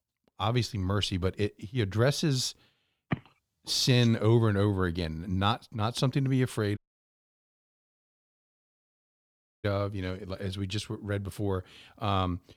obviously mercy but it he addresses sin over and over again not not something to be afraid of you know as we just read before um,